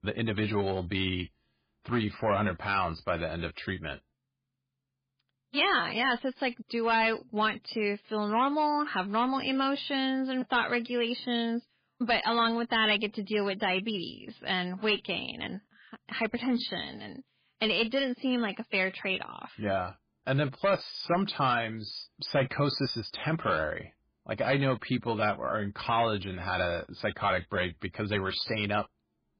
the individual will be three four hundred pounds by the end of treatment yeah, yeah so it's like do I want to feel normal, have normal emotions and thought regulations but along with that I get to deal with diabetes and weight gain and hi- hypertension and and it didn't seem like a fair trade off yeah and then plus sometimes psychosis is temporary like i know people that were in college and had a psychotic break because they were staying up